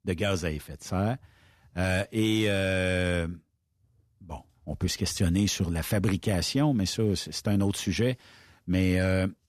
de gaz à effet de serre. Euh, et euh, bon, on peut se questionner sur la fabrication, mais ça, c'est un autre sujet. Mais